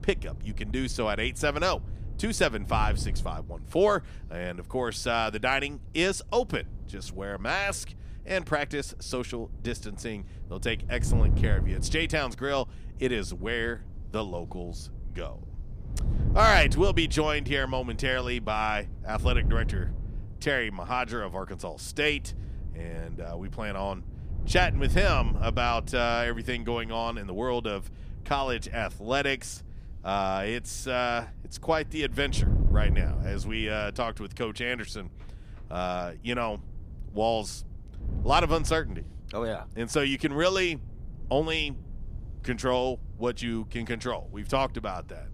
pickup, you can do so at 870 275 6514. And of course, uh, the dining is open. Just wear a mask and practice social distancing. They'll take excellent care of you. It's J town's Grill. It is where the locals go. All right. We'll be joined here momentarily by Athletic Director Terry Mahajer of Arkansas State. And uh, we plan on. Chatting with him about uh, everything going on in the world of college athletics, uh, it's uh, it's quite the adventure right now. As we uh, talked with Coach Anderson, uh, you know, walls, a lot of uncertainty. Oh yeah, and so you can really only control what you can control. We've talked about that.